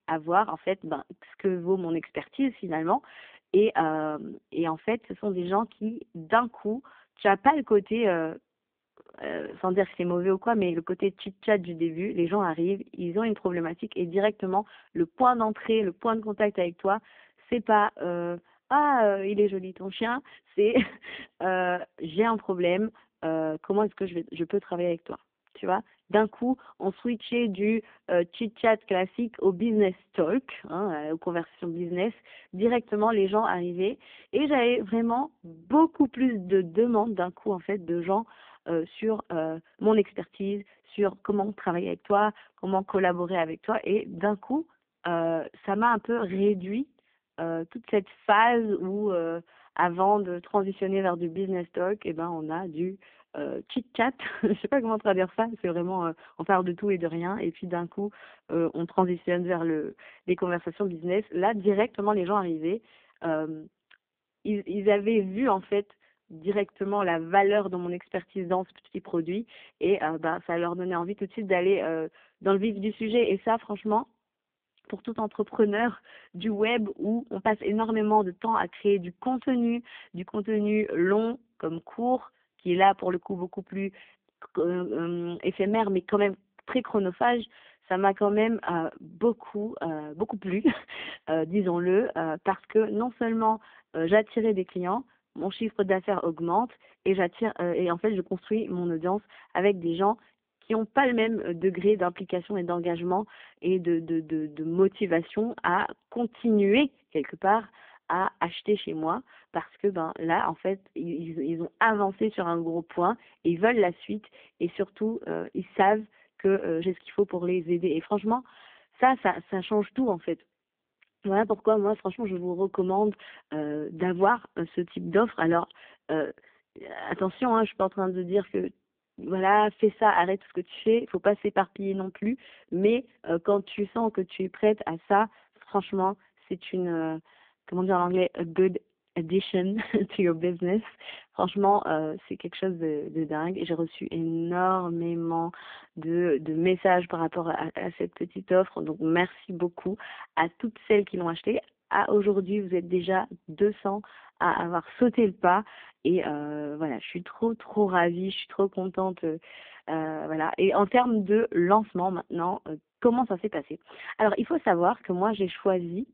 à voir, en fait, ben, ce que vaut mon expertise, finalement. Et, euh, et en fait, ce sont des gens qui, d'un coup, tu as pas le côté… Euh, euh, sans dire que c'est mauvais ou quoi, mais le côté chit-chat du début, les gens arrivent, ils ont une problématique et directement le point d'entrée, le point de contact avec toi, c'est pas euh, Ah, euh, il est joli ton chien, c'est euh, J'ai un problème, euh, comment est-ce que je vais, je peux travailler avec toi. Tu vois, d'un coup, on switchait du euh, chit-chat classique au business talk, hein, aux conversations business. Directement, les gens arrivaient et j'avais vraiment beaucoup plus de demandes d'un coup, en fait, de gens euh, sur euh, mon expertise, sur comment travailler avec toi, comment collaborer avec toi. Et d'un coup, euh, ça m'a un peu réduit. Euh, toute cette phase où, euh, avant de transitionner vers du business talk, eh ben, on a du euh, chit-chat. Je ne sais pas comment traduire ça. C'est vraiment, euh, on parle de tout et de rien. Et puis, d'un coup, euh, on transitionne vers le, les conversations business. Là, directement, les gens arrivaient. Euh, ils, ils avaient vu, en fait, directement la valeur de mon expertise dans ce petit produit. Et euh, ben, ça leur donnait envie tout de suite d'aller euh, dans le vif du sujet. Et ça, franchement pour Tout entrepreneur du web où on passe énormément de temps à créer du contenu, du contenu long comme court qui est là pour le coup beaucoup plus euh, euh, éphémère mais quand même très chronophage. Ça m'a quand même euh, beaucoup euh, beaucoup plu, euh, disons-le, euh, parce que non seulement euh, j'attirais des clients, mon chiffre d'affaires augmente et j'attire euh, et en fait je construis mon audience avec des gens qui N'ont pas le même degré d'implication et d'engagement et de, de, de, de motivation à continuer quelque part à acheter chez moi parce que ben là en fait ils, ils ont avancé sur un gros point et ils veulent la suite et surtout euh, ils savent que euh, j'ai ce qu'il faut pour les aider et franchement ça, ça ça change tout en fait voilà pourquoi moi franchement je vous recommande euh, d'avoir euh, ce type d'offre alors euh, attention hein, je suis pas en train de dire que voilà fais ça arrête tout ce que tu fais il faut pas s'éparpiller non plus mais euh, quand tu sens que tu es prête à ça franchement c'est une euh, comment dire en anglais a good addition to your business franchement euh, c'est quelque chose de, de dingue et j'ai reçu énormément de de messages par rapport à, à cette petite offre donc merci beaucoup à toutes celles qui l'ont acheté. À aujourd'hui, vous êtes déjà 200 à avoir sauté le pas, et euh, voilà. Je suis trop, trop ravie. Je suis trop contente. Euh, voilà. Et en termes de lancement, maintenant, euh, comment ça s'est passé? Alors, il faut savoir que moi, j'ai choisi.